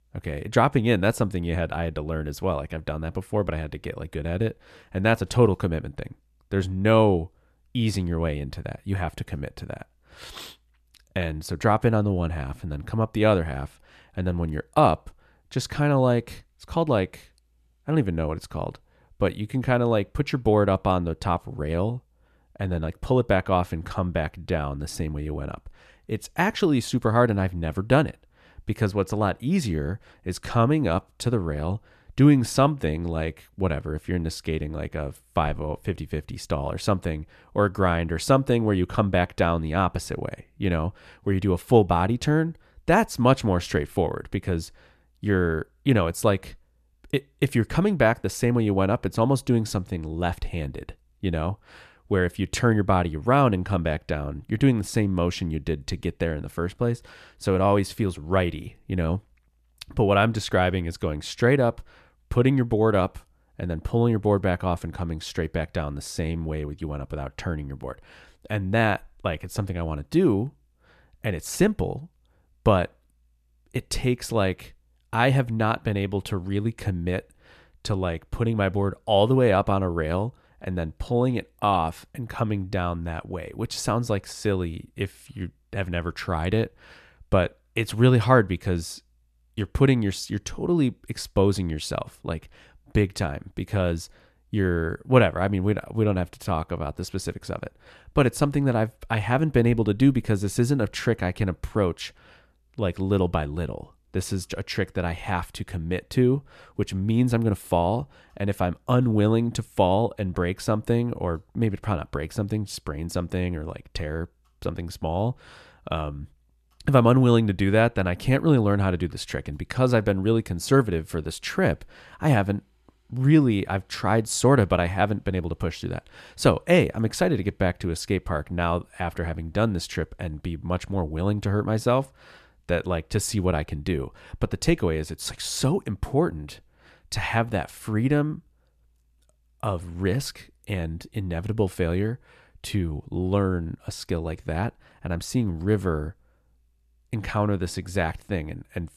Okay. Dropping in. That's something you had. I had to learn as well. Like I've done that before, but I had to get like good at it. And that's a total commitment thing. There's no easing your way into that. You have to commit to that. And so drop in on the one half and then come up the other half. And then when you're up, just kind of like, it's called like I don't even know what it's called, but you can kind of like put your board up on the top rail and then like pull it back off and come back down the same way you went up. It's actually super hard, and I've never done it because what's a lot easier is coming up to the rail, doing something like whatever, if you're into skating, like a 50, 50 50 stall or something, or a grind or something where you come back down the opposite way, you know, where you do a full body turn. That's much more straightforward because you're, you know, it's like, if you're coming back the same way you went up, it's almost doing something left handed, you know, where if you turn your body around and come back down, you're doing the same motion you did to get there in the first place. So it always feels righty, you know. But what I'm describing is going straight up, putting your board up, and then pulling your board back off and coming straight back down the same way you went up without turning your board. And that, like, it's something I want to do. And it's simple, but it takes like, I have not been able to really commit to like putting my board all the way up on a rail and then pulling it off and coming down that way, which sounds like silly if you've never tried it, but it's really hard because you're putting your you're totally exposing yourself like big time because you're whatever. I mean, we don't, we don't have to talk about the specifics of it, but it's something that I've I haven't been able to do because this isn't a trick I can approach like little by little. This is a trick that I have to commit to, which means I'm gonna fall. And if I'm unwilling to fall and break something, or maybe probably not break something, sprain something, or like tear something small, um, if I'm unwilling to do that, then I can't really learn how to do this trick. And because I've been really conservative for this trip, I haven't really, I've tried sort of, but I haven't been able to push through that. So, A, I'm excited to get back to a skate park now after having done this trip and be much more willing to hurt myself that like to see what I can do. But the takeaway is it's like so important to have that freedom of risk and inevitable failure to learn a skill like that. And I'm seeing River encounter this exact thing and and